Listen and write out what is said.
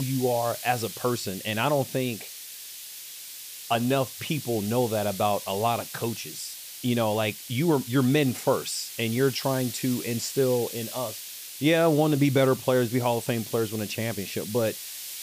you are as a person. And I don't think enough people know that about a lot of coaches. You know, like you were you're men first and you're trying to instill in us, yeah, I want to be better players, be Hall of Fame players, win a championship. But